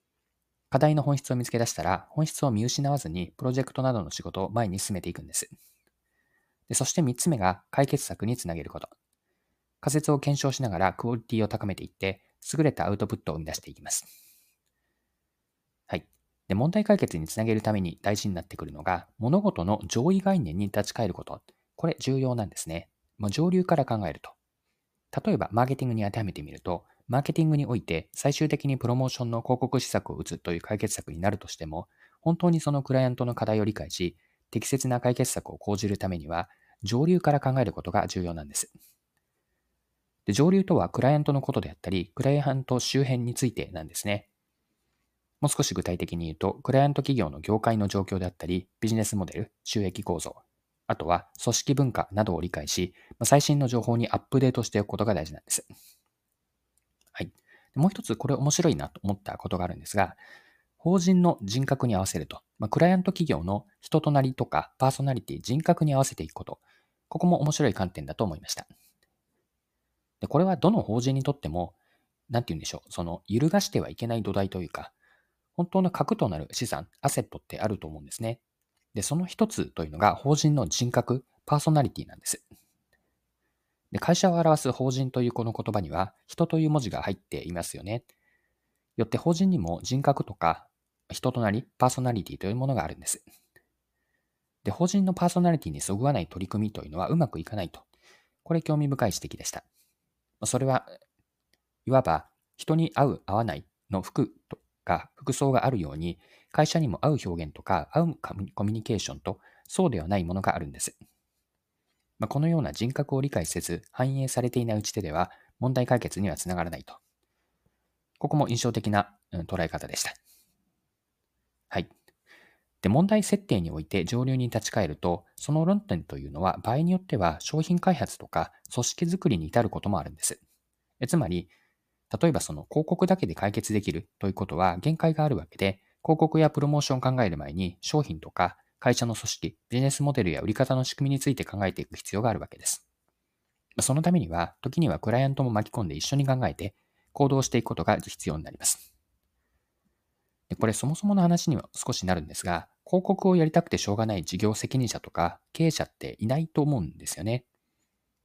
。課題の本質を見つけ出したら、本質を見失わずにプロジェクトなどの仕事を前に進めていくんです。そして3つ目が解決策につなげること。仮説を検証しながらクオリティを高めていって、優れたアウトプットを生み出していきます。はい。で問題解決につなげるために大事になってくるのが、物事の上位概念に立ち返ること。これ重要なんですね。まあ、上流から考えると。例えばマーケティングに当てはめてみると、マーケティングにおいて最終的にプロモーションの広告施策を打つという解決策になるとしても、本当にそのクライアントの課題を理解し、適切な解決策を講じるためには、上流から考えることが重要なんですで。上流とはクライアントのことであったり、クライアント周辺についてなんですね。もう少し具体的に言うと、クライアント企業の業界の状況であったり、ビジネスモデル、収益構造、あとは組織文化などを理解し、最新の情報にアップデートしておくことが大事なんです。はい。もう一つ、これ面白いなと思ったことがあるんですが、法人の人格に合わせると、まあ、クライアント企業の人となりとかパーソナリティ人格に合わせていくこと、ここも面白い観点だと思いました。でこれはどの法人にとっても、何て言うんでしょう、その揺るがしてはいけない土台というか、本当の核となる資産、アセットってあると思うんですね。で、その一つというのが法人の人格、パーソナリティなんです。で会社を表す法人というこの言葉には、人という文字が入っていますよね。よって法人にも人格とか人となり、パーソナリティというものがあるんです。で、法人のパーソナリティにそぐわない取り組みというのはうまくいかないと。これ興味深い指摘でした。それは、いわば、人に合う、合わないの服とか服装があるように、会社にも合う表現とか、会うコミュニケーションと、そうではないものがあるんです。まあ、このような人格を理解せず、反映されていないうち手では、問題解決にはつながらないと。ここも印象的な捉え方でした。で、問題設定において上流に立ち返ると、その論点というのは場合によっては商品開発とか組織づくりに至ることもあるんです。つまり、例えばその広告だけで解決できるということは限界があるわけで、広告やプロモーションを考える前に商品とか会社の組織、ビジネスモデルや売り方の仕組みについて考えていく必要があるわけです。そのためには、時にはクライアントも巻き込んで一緒に考えて行動していくことが必要になります。これそもそもの話には少しなるんですが、広告をやりたくてしょうがない事業責任者とか経営者っていないと思うんですよね